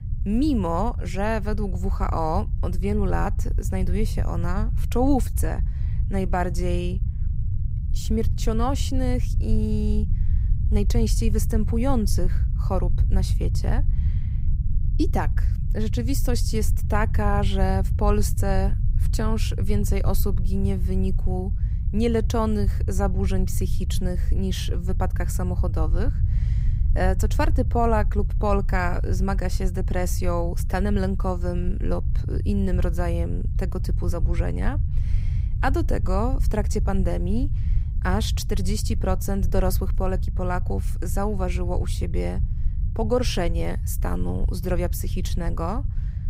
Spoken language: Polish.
Mimo, że według WHO od wielu lat znajduje się ona w czołówce najbardziej śmiercionośnych i najczęściej występujących chorób na świecie, i tak rzeczywistość jest taka, że w Polsce wciąż więcej osób ginie w wyniku nieleczonych zaburzeń psychicznych niż w wypadkach samochodowych. Co czwarty Polak lub Polka zmaga się z depresją, stanem lękowym lub innym rodzajem tego typu zaburzenia. A do tego w trakcie pandemii aż 40% dorosłych Polek i Polaków zauważyło u siebie pogorszenie stanu zdrowia psychicznego.